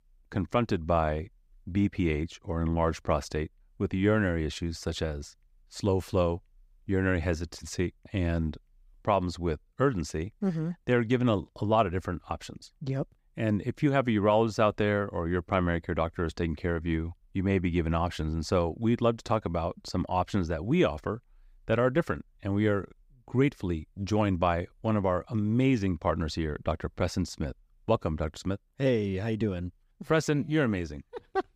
confronted by BPH or enlarged prostate with urinary issues such as slow flow, Urinary hesitancy and problems with urgency—they're mm-hmm. given a, a lot of different options. Yep. And if you have a urologist out there, or your primary care doctor is taking care of you, you may be given options. And so we'd love to talk about some options that we offer that are different. And we are gratefully joined by one of our amazing partners here, Dr. Preston Smith. Welcome, Dr. Smith. Hey, how you doing, Preston? You're amazing.